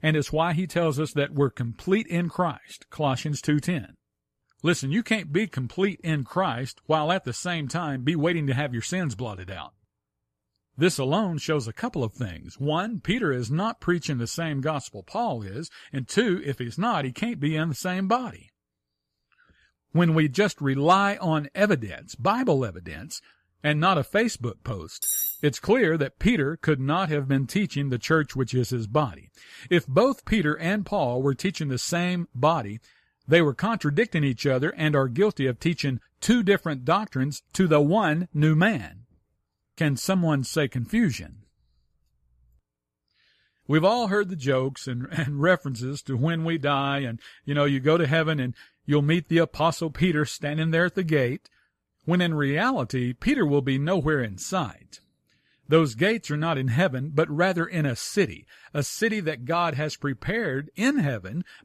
and it's why he tells us that we're complete in christ colossians 2.10 listen you can't be complete in christ while at the same time be waiting to have your sins blotted out this alone shows a couple of things one peter is not preaching the same gospel paul is and two if he's not he can't be in the same body when we just rely on evidence bible evidence and not a Facebook post. It's clear that Peter could not have been teaching the church which is his body. If both Peter and Paul were teaching the same body, they were contradicting each other and are guilty of teaching two different doctrines to the one new man. Can someone say confusion? We've all heard the jokes and, and references to when we die and, you know, you go to heaven and you'll meet the apostle Peter standing there at the gate. When in reality, Peter will be nowhere in sight. Those gates are not in heaven, but rather in a city. A city that God has prepared in heaven,